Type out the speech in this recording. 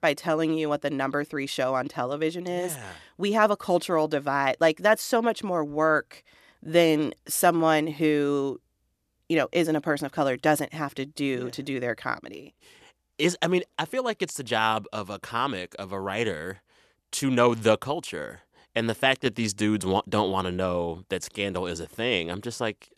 by telling you what the number 3 show on television is, yeah. we have a cultural divide. Like that's so much more work than someone who, you know, isn't a person of color doesn't have to do yeah. to do their comedy. Is I mean, I feel like it's the job of a comic, of a writer to know the culture. And the fact that these dudes wa- don't want to know that scandal is a thing. I'm just like